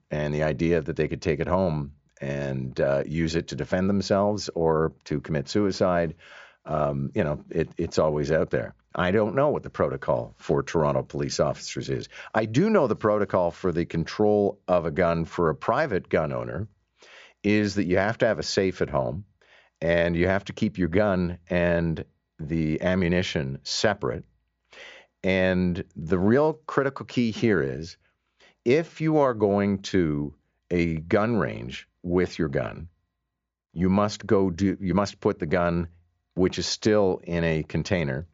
and the idea that they could take it home and uh, use it to defend themselves or to commit suicide, um, you know, it, it's always out there. I don't know what the protocol for Toronto police officers is. I do know the protocol for the control of a gun for a private gun owner is that you have to have a safe at home and you have to keep your gun and the ammunition separate and the real critical key here is if you are going to a gun range with your gun you must go do, you must put the gun which is still in a container